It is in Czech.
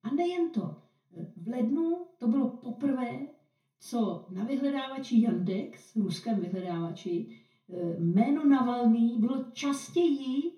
A nejen to. V lednu to bylo poprvé co na vyhledávači Yandex, ruském vyhledávači, jméno Navalný bylo častěji